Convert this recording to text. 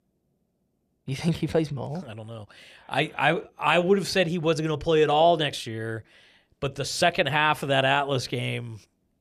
you think he plays more? I don't know. I, I I would have said he wasn't going to play at all next year, but the second half of that Atlas game